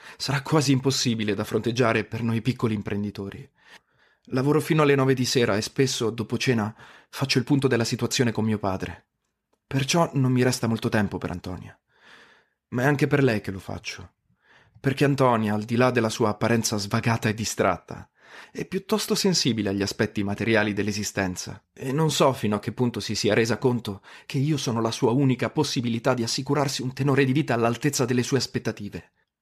sarà quasi impossibile da fronteggiare per noi piccoli imprenditori. Lavoro fino alle nove di sera e spesso, dopo cena, faccio il punto della situazione con mio padre. Perciò non mi resta molto tempo per Antonia. Ma è anche per lei che lo faccio. Perché Antonia, al di là della sua apparenza svagata e distratta, è piuttosto sensibile agli aspetti materiali dell'esistenza. E non so fino a che punto si sia resa conto che io sono la sua unica possibilità di assicurarsi un tenore di vita all'altezza delle sue aspettative.